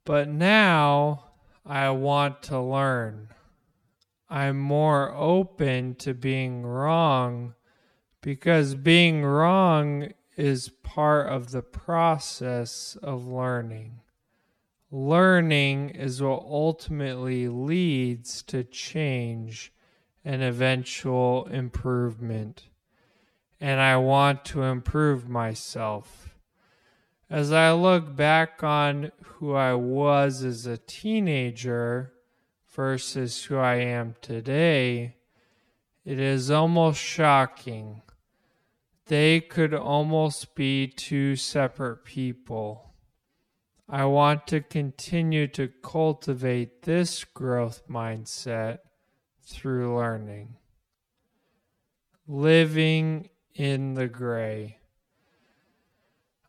But now I want to learn. I'm more open to being wrong because being wrong is part of the process of learning. Learning is what ultimately leads to change and eventual improvement. And I want to improve myself. As I look back on who I was as a teenager versus who I am today, it is almost shocking they could almost be two separate people i want to continue to cultivate this growth mindset through learning living in the gray